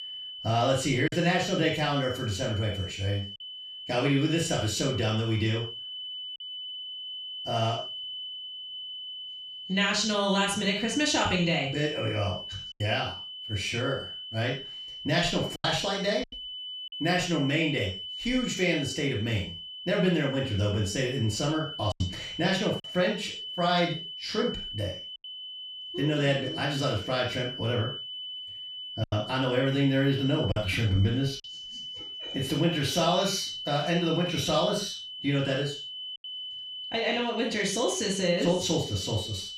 Uh, let's see. Here's the National Day calendar for December twenty first. Right? God, we do this stuff is so dumb that we do. Uh, National Last Minute Christmas Shopping Day. It, well, yeah, for sure. Right? National Flashlight Day. National Maine Day. Huge fan of the state of Maine. Never been there in winter though, but in summer. Awesome. National French Fried Shrimp Day. Didn't Ooh. know they had. to be. I just thought it was fried shrimp. Whatever. Um, i know everything there is to know about the shrimp and business it's the winter solace uh, end of the winter solace do you know what that is i, I know what winter solstice is Sol, solstice solstice oh